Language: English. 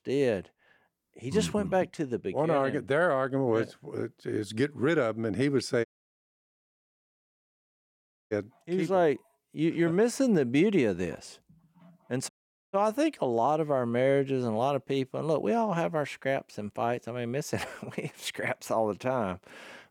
did. He just mm-hmm. went back to the beginning. One argument, their argument that, was is get rid of them, and He was saying He's like you, you're missing the beauty of this and so i think a lot of our marriages and a lot of people and look we all have our scraps and fights i mean miss it we have scraps all the time